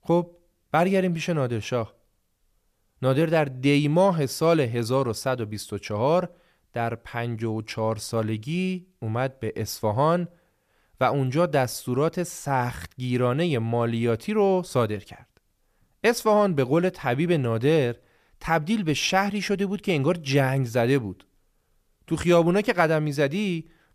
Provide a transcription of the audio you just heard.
خب برگردیم پیش نادرشاه نادر در دی ماه سال 1124 در 54 سالگی اومد به اصفهان و اونجا دستورات سختگیرانه مالیاتی رو صادر کرد اصفهان به قول طبیب نادر تبدیل به شهری شده بود که انگار جنگ زده بود تو خیابونا که قدم میزدی